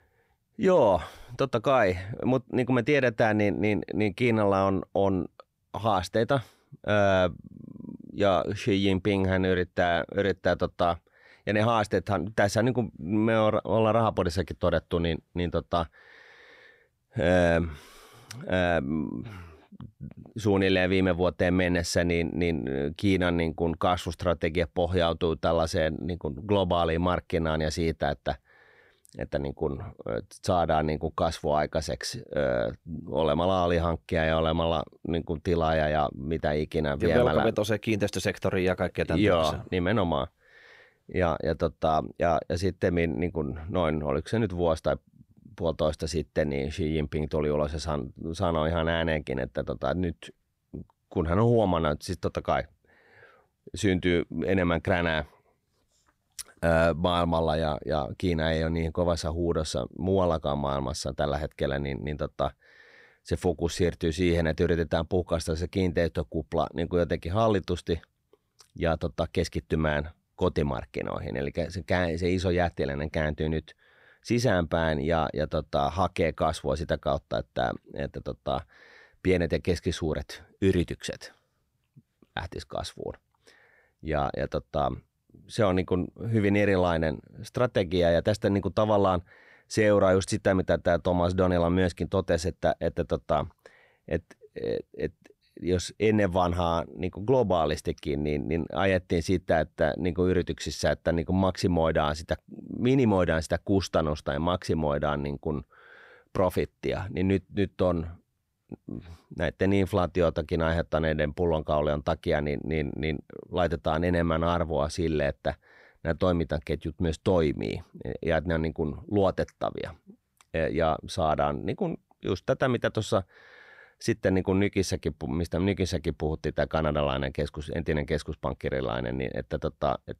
Joo, totta kai. Mutta niin kuin me tiedetään, niin, niin, niin Kiinalla on, on, haasteita. ja Xi Jinping yrittää, yrittää tota, ja ne haasteethan, tässä niin kuin me ollaan Rahapodissakin todettu, niin, niin tota, ää, ää, suunnilleen viime vuoteen mennessä niin, niin Kiinan niin kun kasvustrategia pohjautuu tällaiseen niin kun globaaliin markkinaan ja siitä, että että niin kun, että saadaan niin aikaiseksi öö, olemalla alihankkeja ja olemalla niin tilaaja ja mitä ikinä ja viemällä. Ja ja kaikkea tätä nimenomaan. Ja, ja, tota, ja, ja, sitten niin kun noin, oliko se nyt vuosi tai puolitoista sitten, niin Xi Jinping tuli ulos ja san, sanoi ihan ääneenkin, että, tota, että nyt kun hän on huomannut, että siis totta kai syntyy enemmän kränää, maailmalla ja, ja Kiina ei ole niin kovassa huudossa muuallakaan maailmassa tällä hetkellä, niin, niin tota, se fokus siirtyy siihen, että yritetään puhkaista se kiinteistökupla niin kuin jotenkin hallitusti ja tota, keskittymään kotimarkkinoihin. Eli se, se iso jähtiäläinen kääntyy nyt sisäänpäin ja, ja tota, hakee kasvua sitä kautta, että, että tota, pienet ja keskisuuret yritykset lähtisivät kasvuun. ja, ja tota, se on niin hyvin erilainen strategia ja tästä niin tavallaan seuraa just sitä, mitä tämä Thomas Donella myöskin totesi, että, että tota, et, et, et jos ennen vanhaa niin globaalistikin, niin, niin, ajettiin sitä, että niin yrityksissä, että niin maksimoidaan sitä, minimoidaan sitä kustannusta ja maksimoidaan niin profittia, niin nyt, nyt on näiden inflaatiotakin aiheuttaneiden pullonkaulion takia, niin, niin, niin laitetaan enemmän arvoa sille, että nämä toimintaketjut myös toimii ja että ne on niin kuin luotettavia. Ja saadaan niin kuin just tätä, mitä tuossa sitten niin nykissäkin, mistä nykissäkin puhuttiin tämä kanadalainen keskus, entinen keskuspankkirilainen, niin että tota,